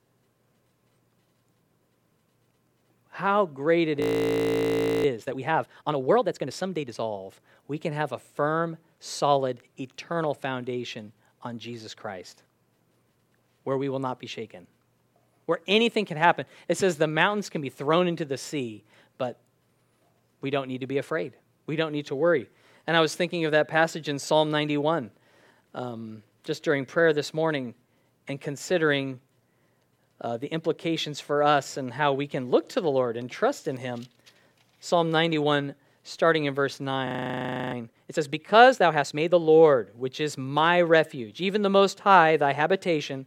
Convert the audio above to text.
How great it is that we have, on a world that's going to someday dissolve, we can have a firm, solid, eternal foundation on Jesus Christ where we will not be shaken, where anything can happen. It says the mountains can be thrown into the sea, but we don't need to be afraid. We don't need to worry. And I was thinking of that passage in Psalm 91. Um, just during prayer this morning and considering uh, the implications for us and how we can look to the Lord and trust in Him. Psalm 91, starting in verse 9, it says, Because thou hast made the Lord, which is my refuge, even the Most High, thy habitation,